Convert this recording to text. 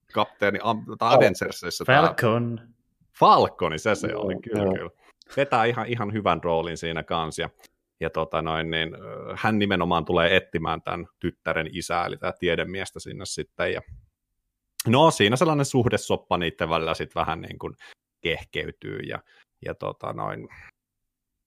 kapteeni um, Fal- Avengersissa. Falcon. Falconi, se se mm-hmm. oli, kyllä, yeah. kyllä. Vetää ihan, ihan, hyvän roolin siinä kanssa. Ja, ja tota, noin, niin, hän nimenomaan tulee etsimään tämän tyttären isää, eli tämä tiedemiestä sinne sitten. Ja... No siinä sellainen suhdesoppa niiden välillä sitten vähän niin kuin kehkeytyy. Ja, ja, tota noin.